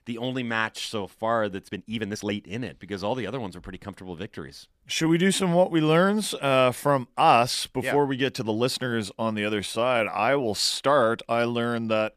the only match so far that's been even this late in it because all the other ones are pretty comfortable victories. Should we do some what we learn?s uh, From us before yeah. we get to the listeners on the other side. I will start. I learned that